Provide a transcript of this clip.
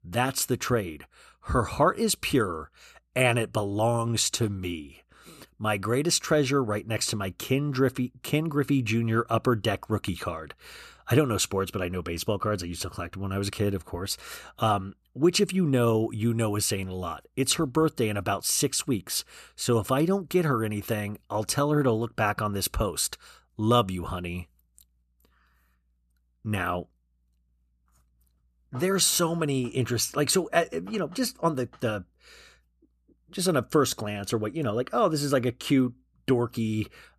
That's the trade. Her heart is pure, and it belongs to me. My greatest treasure, right next to my Ken Griffey, Ken Griffey Jr. upper deck rookie card. I don't know sports, but I know baseball cards. I used to collect them when I was a kid, of course, um, which, if you know, you know, is saying a lot. It's her birthday in about six weeks. So if I don't get her anything, I'll tell her to look back on this post. Love you, honey. Now. There's so many interests like so, you know, just on the, the just on a first glance or what, you know, like, oh, this is like a cute, dorky.